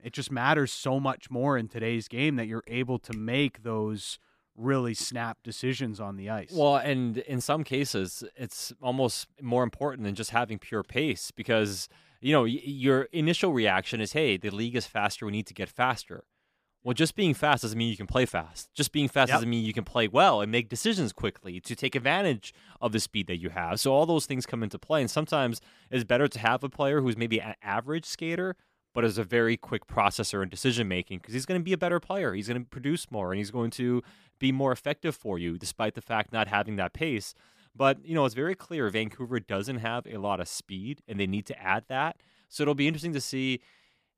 It just matters so much more in today's game that you're able to make those. Really snap decisions on the ice. Well, and in some cases, it's almost more important than just having pure pace because, you know, y- your initial reaction is, hey, the league is faster, we need to get faster. Well, just being fast doesn't mean you can play fast. Just being fast yep. doesn't mean you can play well and make decisions quickly to take advantage of the speed that you have. So all those things come into play. And sometimes it's better to have a player who's maybe an average skater but as a very quick processor in decision making cuz he's going to be a better player. He's going to produce more and he's going to be more effective for you despite the fact not having that pace. But you know, it's very clear Vancouver doesn't have a lot of speed and they need to add that. So it'll be interesting to see